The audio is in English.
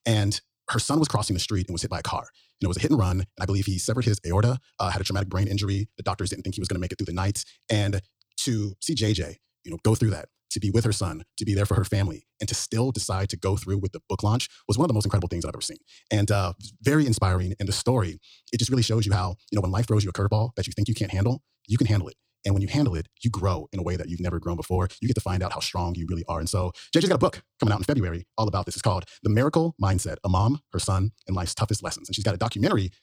and her son was crossing the street and was hit by a car and it was a hit and run and i believe he severed his aorta uh, had a traumatic brain injury the doctors didn't think he was going to make it through the night and to see jj you know go through that to be with her son to be there for her family and to still decide to go through with the book launch was one of the most incredible things that I've ever seen. And uh, very inspiring. And the story, it just really shows you how, you know, when life throws you a curveball that you think you can't handle, you can handle it. And when you handle it, you grow in a way that you've never grown before. You get to find out how strong you really are. And so, JJ's got a book coming out in February. All about this is called The Miracle Mindset A Mom, Her Son, and Life's Toughest Lessons. And she's got a documentary